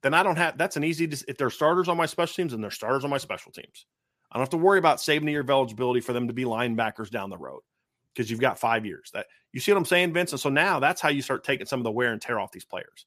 then I don't have that's an easy if they're starters on my special teams and they're starters on my special teams. I don't have to worry about saving the year of eligibility for them to be linebackers down the road. Because you've got five years. That you see what I'm saying, Vincent. So now that's how you start taking some of the wear and tear off these players.